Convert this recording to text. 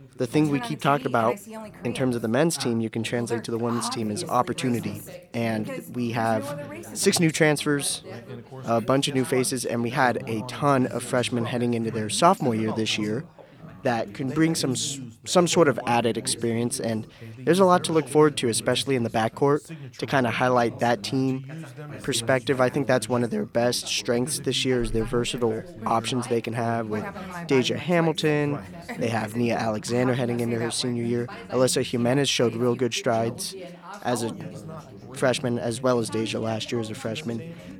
the thing we keep talking about in terms of the men's team, you can translate to the women's team, is opportunity. And we have six new transfers. A bunch of new faces, and we had a ton of freshmen heading into their sophomore year this year, that can bring some some sort of added experience. And there's a lot to look forward to, especially in the backcourt, to kind of highlight that team perspective. I think that's one of their best strengths this year is their versatile options they can have with Deja Hamilton. They have Nia Alexander heading into her senior year. Alyssa Jimenez showed real good strides as a Freshman, as well as Deja last year as a freshman.